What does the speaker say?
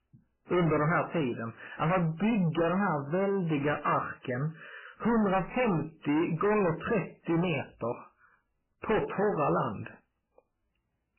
under den här tiden? Alltså att bygga den här väldiga arken 150 gånger 30 meter på torra land.